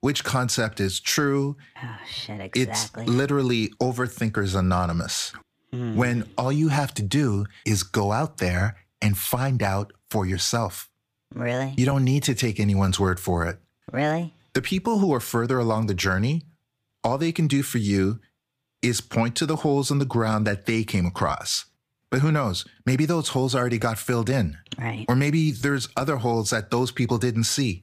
which concept is true? Oh shit! Exactly. It's literally Overthinkers Anonymous. Hmm. When all you have to do is go out there and find out for yourself. Really? You don't need to take anyone's word for it. Really? The people who are further along the journey, all they can do for you is point to the holes in the ground that they came across. But who knows? Maybe those holes already got filled in. Right. Or maybe there's other holes that those people didn't see.